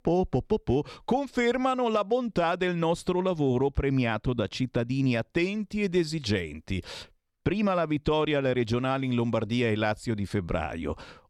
po, po po po, confermano la bontà del nostro lavoro premiato da cittadini attenti ed esigenti Prima la vittoria alle regionali in Lombardia e Lazio di febbraio,